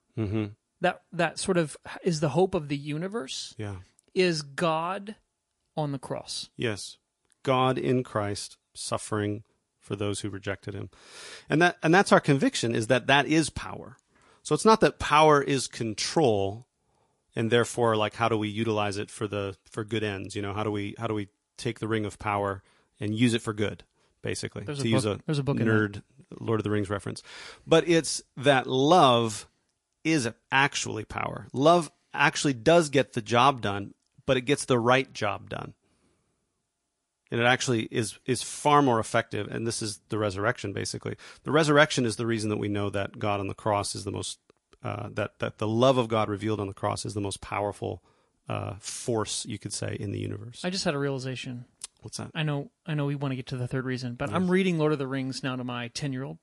that, that sort of is the hope of the universe yeah. is god on the cross, yes, God in Christ suffering for those who rejected Him, and that and that's our conviction is that that is power. So it's not that power is control, and therefore, like, how do we utilize it for the for good ends? You know, how do we how do we take the ring of power and use it for good? Basically, there's to a, use book. a there's a book nerd in Lord of the Rings reference, but it's that love is actually power. Love actually does get the job done. But it gets the right job done, and it actually is is far more effective. And this is the resurrection, basically. The resurrection is the reason that we know that God on the cross is the most uh, that that the love of God revealed on the cross is the most powerful uh, force you could say in the universe. I just had a realization. What's that? I know. I know we want to get to the third reason, but yes. I'm reading Lord of the Rings now to my ten year old